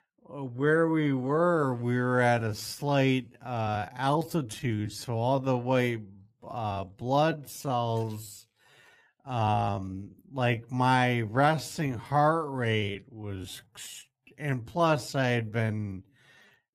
where we were, we were at a slight uh, altitude, so all the way uh, blood cells Um, like my resting heart rate was and plus I had been,